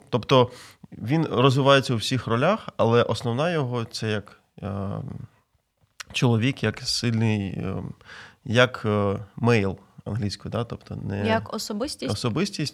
тобто він розвивається у всіх ролях, але основна його це як чоловік, як сильний, як мейл да? тобто не як особистість,